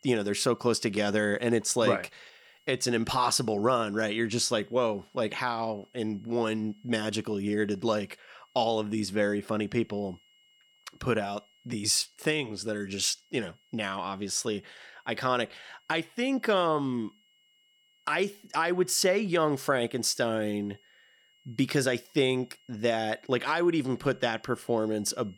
you know, they're so close together and it's like, right. it's an impossible run, right? You're just like, whoa, like, how in one magical year did like all of these very funny people put out? These things that are just you know now obviously iconic. I think um, I I would say Young Frankenstein because I think that like I would even put that performance